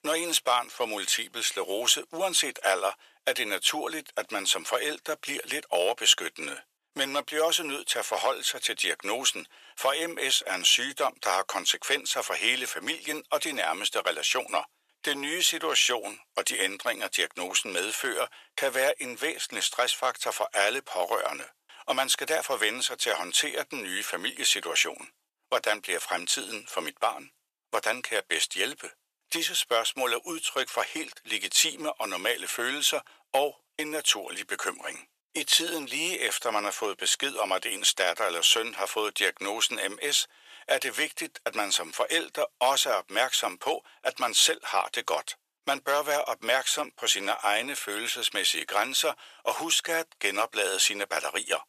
Når ens barn får multiple slerose uanset alder, er det naturligt, at man som forælder bliver lidt overbeskyttende. Men man bliver også nødt til at forholde sig til diagnosen, for MS er en sygdom, der har konsekvenser for hele familien og de nærmeste relationer. Den nye situation og de ændringer, diagnosen medfører, kan være en væsentlig stressfaktor for alle pårørende, og man skal derfor vende sig til at håndtere den nye familiesituation. Hvordan bliver fremtiden for mit barn? Hvordan kan jeg bedst hjælpe? Disse spørgsmål er udtryk for helt legitime og normale følelser og en naturlig bekymring. I tiden lige efter man har fået besked om, at ens datter eller søn har fået diagnosen MS, er det vigtigt, at man som forældre også er opmærksom på, at man selv har det godt. Man bør være opmærksom på sine egne følelsesmæssige grænser og huske at genoplade sine batterier.